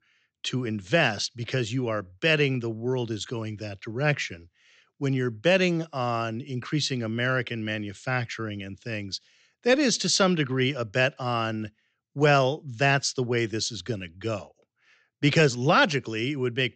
to invest because you are betting the world is going that direction, when you're betting on increasing American manufacturing and things, that is to some degree a bet on well that's the way this is going to go because logically it would make